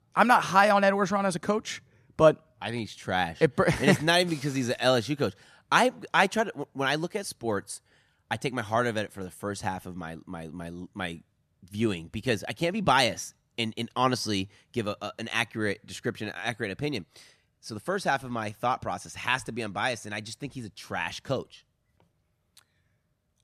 I'm not high on Edwards Ron as a coach but i think he's trash it br- and it's not even because he's an lsu coach I, I try to when i look at sports i take my heart out of it for the first half of my my, my, my viewing because i can't be biased and, and honestly give a, a, an accurate description an accurate opinion so the first half of my thought process has to be unbiased and i just think he's a trash coach